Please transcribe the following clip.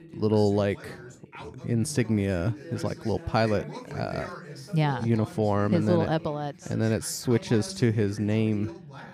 little like insignia, his like little pilot uh, yeah uniform. His and little epaulets. And then it switches to his name